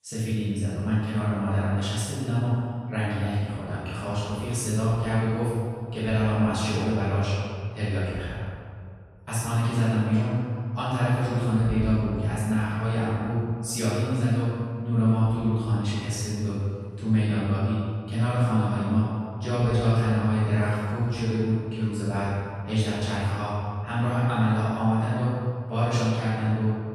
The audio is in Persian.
سفیدی میزد و من کنار مادرم نشسته بودم و رنگینک میخوردم که خواش توفیق صدام کرد و گفت که بروم و از شعبه براش تریاک بخرم از خانه که زدم بیرون آن طرف رودخانه پیدا بود که از نخلهای انبوه سیاهی میزد و نور ماه تو رودخانه شکسته بود و تو میدانگاهی کنار خانه های ما جا به جا تنهای درخت کوت شده بود که روز بعد هجده چرخه ها همراه عمله آمدند و بارشان کردند و